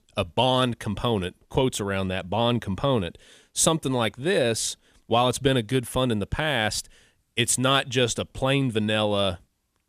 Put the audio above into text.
a bond component quotes around that bond component, something like this, while it's been a good fund in the past it's not just a plain vanilla